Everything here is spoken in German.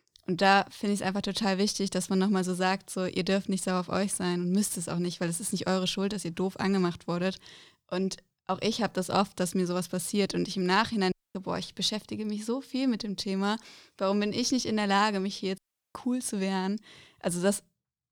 und da finde ich es einfach total wichtig, dass man nochmal so sagt, so, ihr dürft nicht sauer auf euch sein und müsst es auch nicht, weil es ist nicht eure Schuld, dass ihr doof angemacht wurdet. Und auch ich habe das oft, dass mir sowas passiert und ich im Nachhinein denke, boah, ich beschäftige mich so viel mit dem Thema, warum bin ich nicht in der Lage, mich hier jetzt cool zu wehren? Also, das,